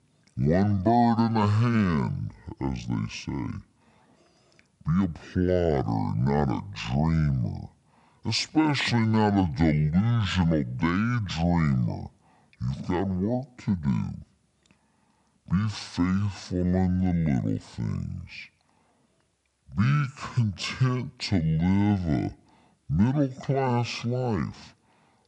One bird in a hand, as they say. Be a plotter and not a dreamer, especially not a delusional daydreamer. You've got work to do. Be faithful in the little things. Be content to live a Middle class life,